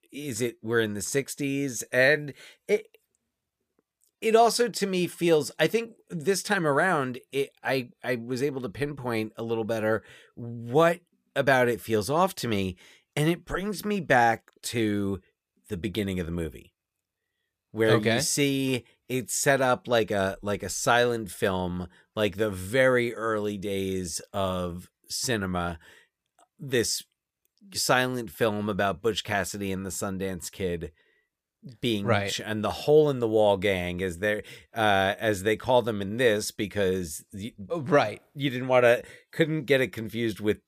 is it we're in the 60s and it it also to me feels i think this time around it i i was able to pinpoint a little better what about it feels off to me and it brings me back to the beginning of the movie where okay. you see it's set up like a like a silent film like the very early days of cinema this Silent film about Butch Cassidy and the Sundance Kid being right ch- and the hole in the wall gang, as they uh, as they call them in this because, y- right, you didn't want to, couldn't get it confused with